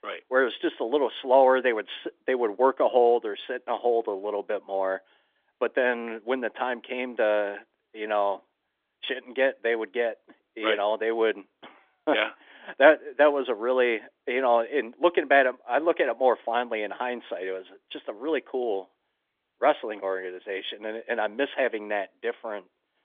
Where it was just a little slower. They would they would work a hold or sit in a hold a little bit more. But then when the time came to, you know, shit and get, they would get, you right. know, they would Yeah. that that was a really you know and looking back at it I look at it more fondly in hindsight it was just a really cool wrestling organization and, and I miss having that different